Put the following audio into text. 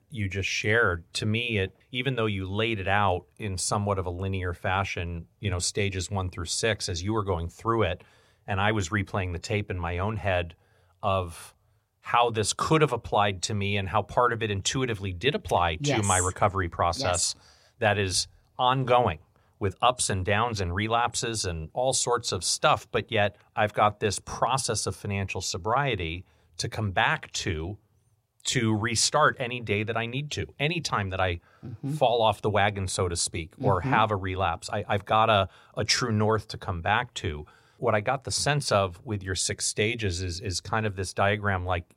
you just shared, to me it even though you laid it out in somewhat of a linear fashion, you know, stages 1 through 6 as you were going through it, and I was replaying the tape in my own head of how this could have applied to me, and how part of it intuitively did apply to yes. my recovery process yes. that is ongoing with ups and downs and relapses and all sorts of stuff. But yet, I've got this process of financial sobriety to come back to to restart any day that I need to, any time that I mm-hmm. fall off the wagon, so to speak, mm-hmm. or have a relapse. I, I've got a, a true north to come back to. What I got the sense of with your six stages is is kind of this diagram, like